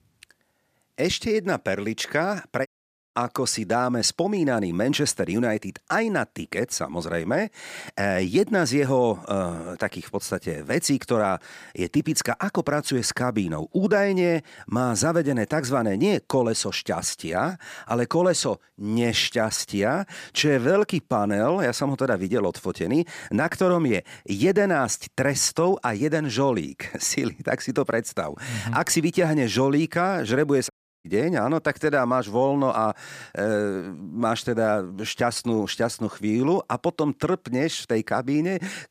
Ešte jedna perlička pred ako si dáme spomínaný Manchester United aj na tiket, samozrejme. Jedna z jeho e, takých v podstate vecí, ktorá je typická, ako pracuje s kabínou. Údajne má zavedené tzv. nie koleso šťastia, ale koleso nešťastia, čo je veľký panel, ja som ho teda videl odfotený, na ktorom je 11 trestov a jeden žolík. Sili, tak si to predstav. Ak si vyťahne žolíka, žrebuje sa deň, áno, tak teda máš voľno a e, máš teda šťastnú, šťastnú chvíľu, a potom trpneš v tej kabíne,